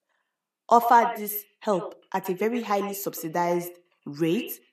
offer this help at a very highly subsidized rate.